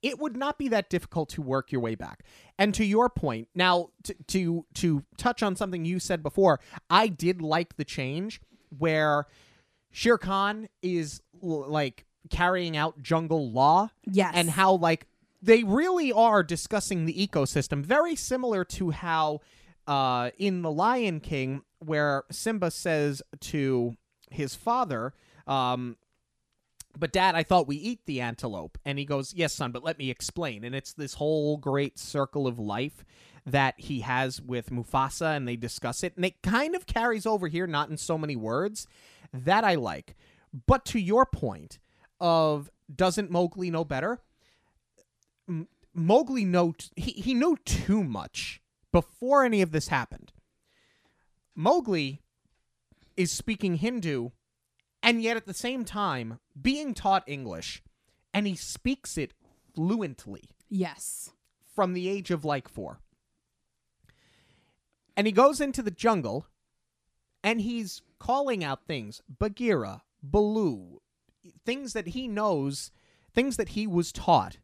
it would not be that difficult to work your way back and to your point now t- to to touch on something you said before i did like the change where shere khan is l- like. Carrying out jungle law. Yes. And how, like, they really are discussing the ecosystem, very similar to how uh, in The Lion King, where Simba says to his father, um, But dad, I thought we eat the antelope. And he goes, Yes, son, but let me explain. And it's this whole great circle of life that he has with Mufasa, and they discuss it. And it kind of carries over here, not in so many words, that I like. But to your point, of doesn't Mowgli know better? M- Mowgli knows, t- he-, he knew too much before any of this happened. Mowgli is speaking Hindu and yet at the same time being taught English and he speaks it fluently. Yes. From the age of like four. And he goes into the jungle and he's calling out things Bagheera, Baloo things that he knows things that he was taught.